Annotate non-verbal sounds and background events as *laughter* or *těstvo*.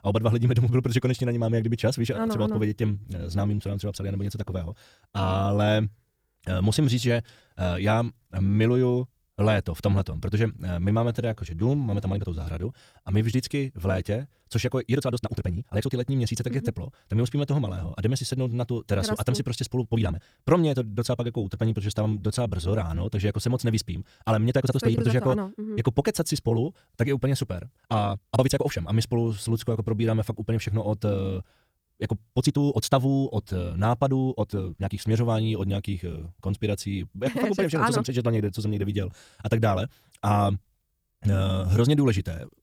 a oba dva hledíme domů protože konečně na ně máme jak kdyby čas víš, a ano, třeba odpovědět ano. těm známým, co nám třeba psali, nebo něco takového. Ale musím říct, že já miluju Léto, v tomhle, protože my máme tedy jakože dům, máme tam malinkatou zahradu a my vždycky v létě, což jako je docela dost na utrpení, ale jak jsou ty letní měsíce, tak mm-hmm. je teplo, tak my uspíme toho malého a jdeme si sednout na tu terasu Terasku. a tam si prostě spolu povídáme. Pro mě je to docela pak jako utrpení, protože stávám docela brzo ráno, takže jako se moc nevyspím, ale mě to jako za to stojí, stojí protože to jako, to, mm-hmm. jako pokecat si spolu, tak je úplně super. A a bavit se jako ovšem. A my spolu s Ludskou jako probíráme fakt úplně všechno od eh, jako pocitu, od stavu, od eh, nápadů, od eh, nějakých směřování, od nějakých eh, konspirací, jako fakt *těstvo* úplně všechno, ano. co jsem přečetl někde, co jsem někde viděl atd. a tak dále. A hrozně důležité,